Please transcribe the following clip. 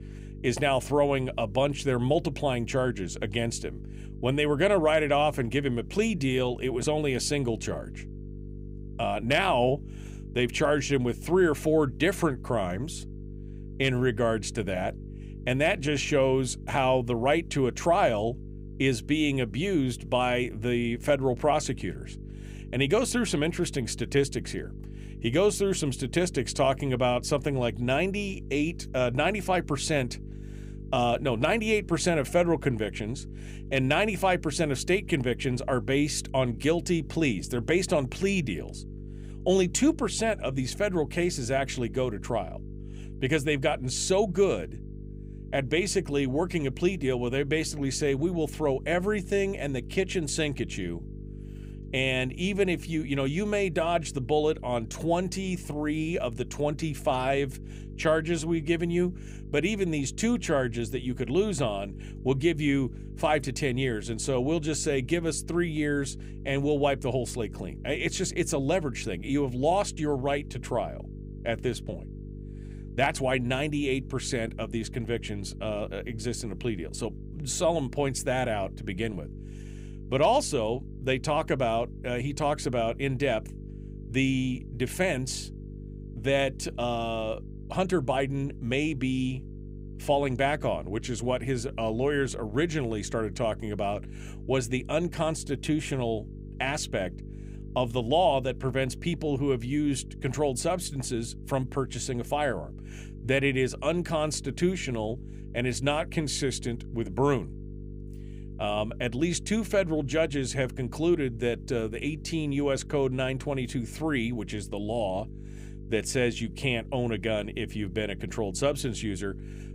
is now throwing a bunch, they're multiplying charges against him. When they were going to write it off and give him a plea deal, it was only a single charge. Uh, now they've charged him with three or four different crimes in regards to that. And that just shows how the right to a trial is being abused by the federal prosecutors. And he goes through some interesting statistics here. He goes through some statistics talking about something like 95 percent, uh, uh, no, ninety-eight percent of federal convictions and ninety-five percent of state convictions are based on guilty pleas. They're based on plea deals. Only two percent of these federal cases actually go to trial because they've gotten so good at basically working a plea deal where they basically say we will throw everything and the kitchen sink at you and even if you you know you may dodge the bullet on 23 of the 25 charges we've given you but even these two charges that you could lose on will give you five to ten years and so we'll just say give us three years and we'll wipe the whole slate clean it's just it's a leverage thing you have lost your right to trial at this point that's why 98% of these convictions uh, exist in a plea deal. So Sullum points that out to begin with, but also they talk about—he uh, talks about in depth the defense that uh, Hunter Biden may be falling back on, which is what his uh, lawyers originally started talking about, was the unconstitutional aspect of the law that prevents people who have used controlled substances from purchasing a firearm that it is unconstitutional and is not consistent with brune um, at least two federal judges have concluded that uh, the 18 u.s code 9.22.3 which is the law that says you can't own a gun if you've been a controlled substance user